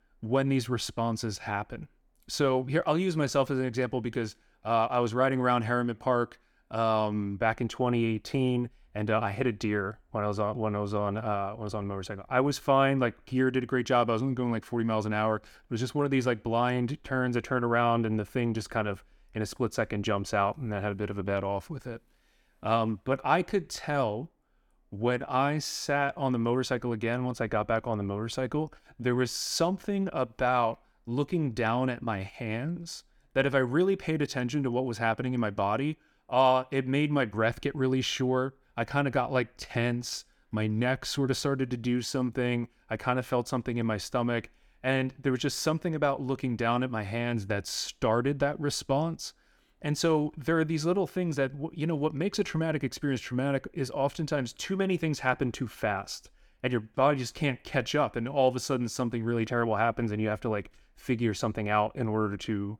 when these responses happen so here I'll use myself as an example because uh, I was riding around harriman Park um, back in 2018 and uh, I hit a deer when i was on when I was on uh, when I was on motorcycle I was fine like gear did a great job I wasn't going like 40 miles an hour it was just one of these like blind turns that turned around and the thing just kind of in a split second jumps out and then had a bit of a bed off with it um, but I could tell when I sat on the motorcycle again, once I got back on the motorcycle, there was something about looking down at my hands that if I really paid attention to what was happening in my body, uh, it made my breath get really short. I kind of got like tense. My neck sort of started to do something. I kind of felt something in my stomach. And there was just something about looking down at my hands that started that response. And so there are these little things that, you know, what makes a traumatic experience traumatic is oftentimes too many things happen too fast and your body just can't catch up. And all of a sudden something really terrible happens and you have to like figure something out in order to